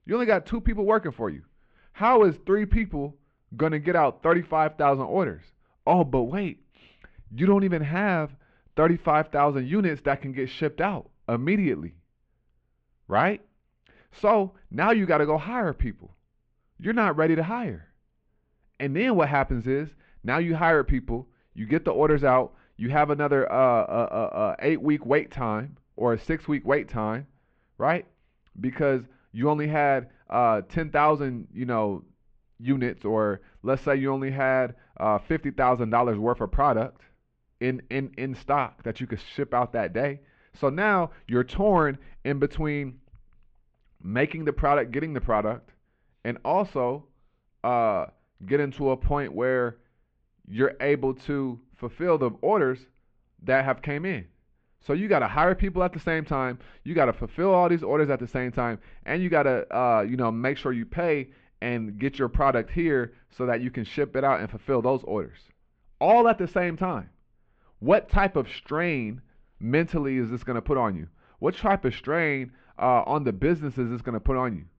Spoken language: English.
You only got two people working for you how is three people going to get out 35,000 orders? oh, but wait, you don't even have 35,000 units that can get shipped out immediately. right? so now you got to go hire people. you're not ready to hire. and then what happens is, now you hire people, you get the orders out, you have another uh, uh, uh, uh, eight-week wait time or a six-week wait time, right? because you only had uh, 10,000 you know units or let's say you only had uh, 50,000 dollars worth of product in, in in stock that you could ship out that day. so now you're torn in between making the product getting the product and also uh, getting to a point where you're able to fulfill the orders that have came in. So you got to hire people at the same time, you got to fulfill all these orders at the same time, and you got to, uh, you know, make sure you pay and get your product here so that you can ship it out and fulfill those orders all at the same time. What type of strain mentally is this going to put on you? What type of strain uh, on the business is this going to put on you,